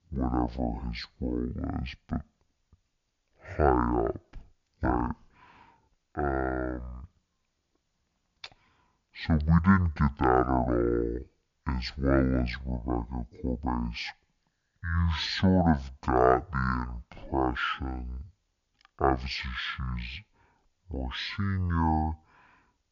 whatever his role is, but high up, yeah. right? Um, so we didn't get that at all. As well as Rebecca corbey's. you sort of got the impression, obviously she's more senior.